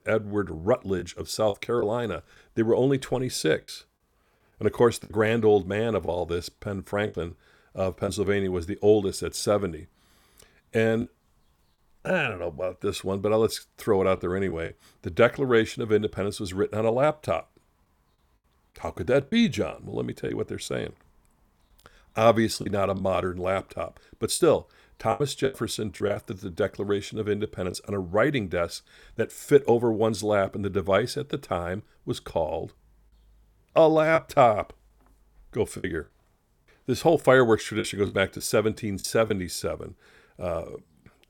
Edward Rutledge of South Carolina. They were only 26. And of course, the grand old man of all this, Penn Franklin, of Pennsylvania was the oldest at 70. And I don't know about this one, but I'll let's throw it out there anyway. The Declaration of Independence was written on a laptop. How could that be, John? Well, let me tell you what they're saying. Obviously, not a modern laptop. But still, Thomas Jefferson drafted the Declaration of Independence on a writing desk that fit over one's lap, and the device at the time was called a laptop. Go figure. This whole fireworks tradition goes back to seventeen seventy seven. Uh,